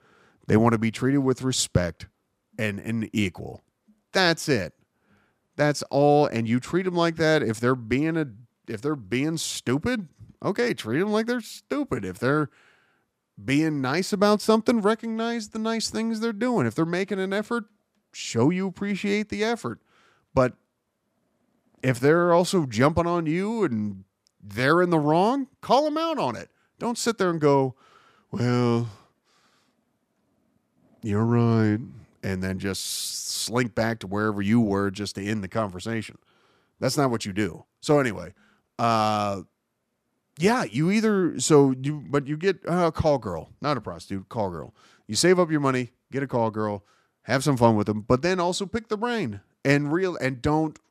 They want to be treated with respect and an equal. That's it. That's all. And you treat them like that if they're being a, if they're being stupid. Okay, treat them like they're stupid. If they're being nice about something, recognize the nice things they're doing. If they're making an effort show you appreciate the effort but if they're also jumping on you and they're in the wrong call them out on it don't sit there and go well you're right and then just slink back to wherever you were just to end the conversation that's not what you do so anyway uh yeah you either so you but you get a uh, call girl not a prostitute call girl you save up your money get a call girl have some fun with them but then also pick the brain and real and don't